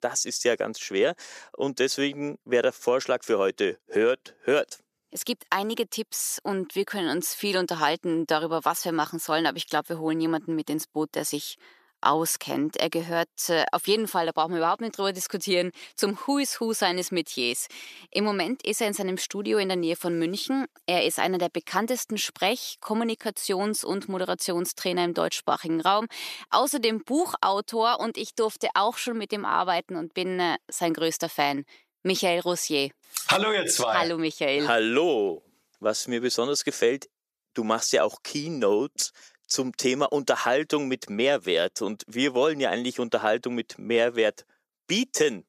das ist ja ganz schwer. Und deswegen wäre der Vorschlag für heute hört, hört. Es gibt einige Tipps und wir können uns viel unterhalten darüber, was wir machen sollen, aber ich glaube, wir holen jemanden mit ins Boot, der sich auskennt. Er gehört äh, auf jeden Fall, da brauchen wir überhaupt nicht drüber diskutieren, zum Who-is-who who seines Metiers. Im Moment ist er in seinem Studio in der Nähe von München. Er ist einer der bekanntesten Sprech-, Kommunikations- und Moderationstrainer im deutschsprachigen Raum, außerdem Buchautor und ich durfte auch schon mit ihm arbeiten und bin äh, sein größter Fan. Michael Rossier. Hallo jetzt mal. Hallo Michael. Hallo. Was mir besonders gefällt, du machst ja auch Keynotes zum Thema Unterhaltung mit Mehrwert. Und wir wollen ja eigentlich Unterhaltung mit Mehrwert bieten.